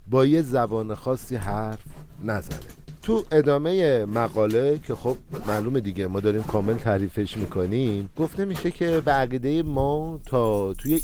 با یه زبان خاصی حرف نزنه تو ادامه مقاله که خب معلوم دیگه ما داریم کامل تعریفش میکنیم گفته میشه که به عقیده ما تا توی